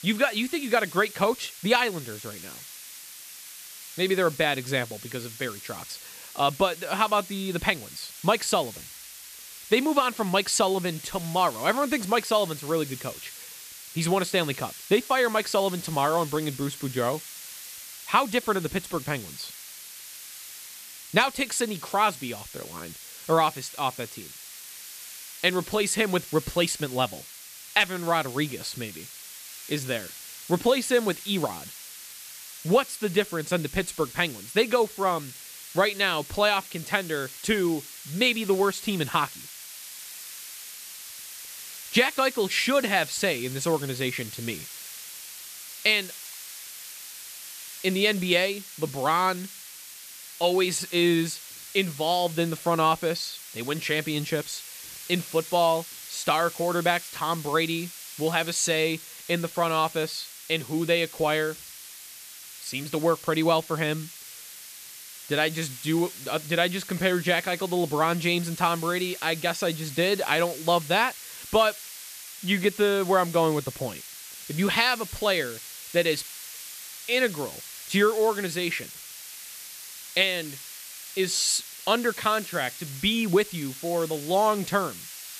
You've got, you think you've got a great coach? The Islanders right now. Maybe they're a bad example because of Barry Trotz. Uh, but how about the, the Penguins? Mike Sullivan. They move on from Mike Sullivan tomorrow. Everyone thinks Mike Sullivan's a really good coach. He's won a Stanley Cup. They fire Mike Sullivan tomorrow and bring in Bruce Pujo. How different are the Pittsburgh Penguins? Now take Sidney Crosby off their line. Or off, his, off that team and replace him with replacement level evan rodriguez maybe is there replace him with erod what's the difference on the pittsburgh penguins they go from right now playoff contender to maybe the worst team in hockey jack eichel should have say in this organization to me and in the nba lebron always is involved in the front office they win championships in football, star quarterbacks Tom Brady will have a say in the front office and who they acquire. Seems to work pretty well for him. Did I just do uh, did I just compare Jack Eichel to LeBron James and Tom Brady? I guess I just did. I don't love that, but you get the where I'm going with the point. If you have a player that is integral to your organization and is under contract to be with you for the long term.